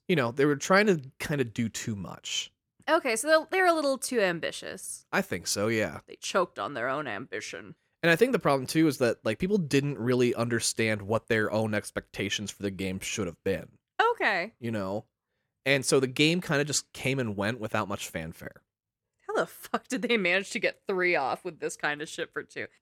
you know, they were trying to kind of do too much. Okay, so they're a little too ambitious. I think so, yeah. They choked on their own ambition. And I think the problem too is that, like, people didn't really understand what their own expectations for the game should have been. Okay. You know? And so the game kind of just came and went without much fanfare. The fuck did they manage to get three off with this kind of shit for two?